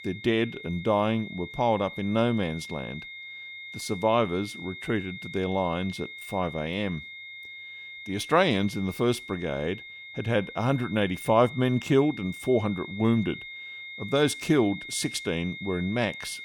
Their dead and dying were piled up in no man's land. The survivors retreated to their lines at 5 a.m. The Australians in the first brigade had had 185 men killed and 400 wounded. Of those killed, 16 were in Mack's